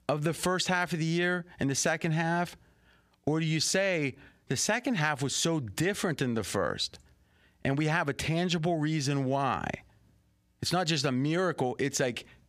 of the first half of the year and the second half? Or do you say, the second half was so different than the first. and we have a tangible reason why. it's not just a miracle. it's like